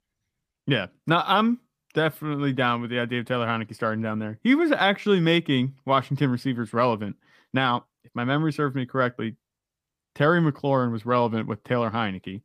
Yeah. Now, I'm definitely down with the idea of Taylor Heineken starting down there. He was actually making Washington receivers relevant. Now, if my memory serves me correctly, Terry McLaurin was relevant with Taylor Heineken,